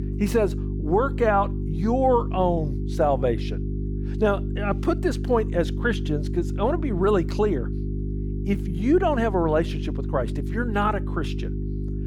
he says work out your own salvation now i put this point as christians cuz i want to be really clear if you don't have a relationship with Christ, if you're not a Christian.